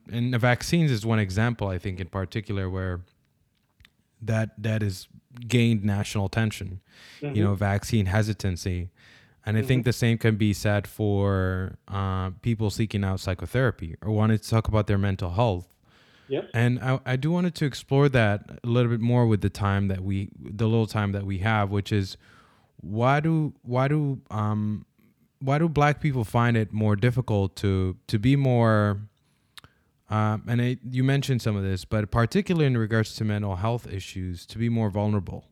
and the vaccines is one example i think in particular where that that is gained national attention mm-hmm. you know vaccine hesitancy and mm-hmm. i think the same can be said for uh, people seeking out psychotherapy or wanting to talk about their mental health yeah and i i do wanted to explore that a little bit more with the time that we the little time that we have which is why do why do um why do Black people find it more difficult to to be more, um uh, and it, you mentioned some of this, but particularly in regards to mental health issues, to be more vulnerable